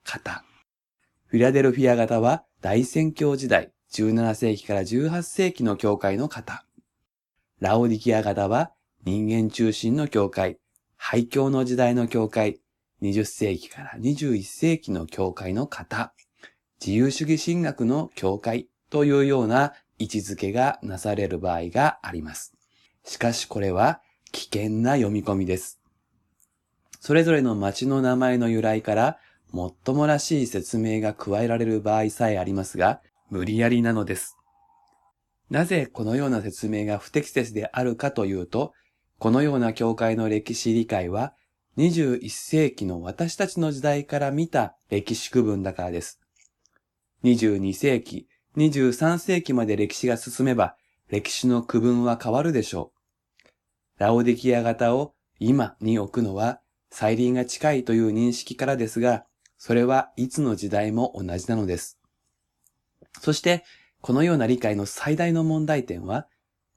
方。フィラデルフィア型は大宣教時代、17世紀から18世紀の教会の方。ラオディキア型は人間中心の教会、廃教の時代の教会、20世紀から21世紀の教会の方。自由主義進学の教会というような位置づけがなされる場合があります。しかしこれは、危険な読み込みです。それぞれの町の名前の由来から、最もらしい説明が加えられる場合さえありますが、無理やりなのです。なぜこのような説明が不適切であるかというと、このような教会の歴史理解は、21世紀の私たちの時代から見た歴史区分だからです。22世紀、23世紀まで歴史が進めば、歴史の区分は変わるでしょう。ラオデキア型を今に置くのは再臨が近いという認識からですが、それはいつの時代も同じなのです。そして、このような理解の最大の問題点は